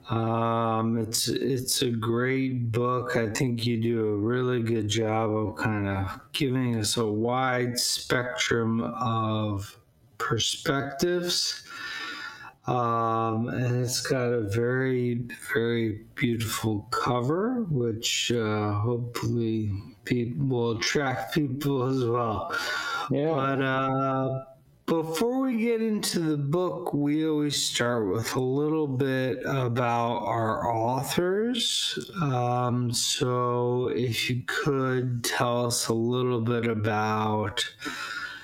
Um, it's it's a great book. I think you do a really good job of kind of giving us a wide spectrum of perspectives. Um, and it's got a very, very beautiful cover, which uh, hopefully pe- will attract people as well. Yeah. But uh, before we get into the book, we always start with a little bit about our authors. Um, so if you could tell us a little bit about